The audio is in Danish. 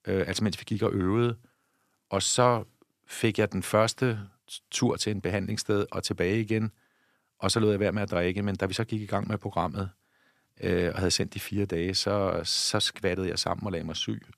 Øh, altså, mens vi gik og øvede. Og så fik jeg den første tur til en behandlingssted og tilbage igen. Og så lød jeg være med at drikke. Men da vi så gik i gang med programmet øh, og havde sendt de fire dage, så, så skvattede jeg sammen og lagde mig syg.